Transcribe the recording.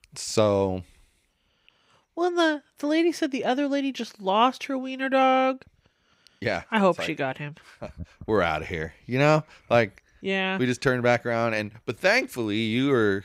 So, well, the the lady said the other lady just lost her wiener dog. Yeah. I hope like, she got him. We're out of here. You know, like Yeah. we just turned back around and but thankfully you were,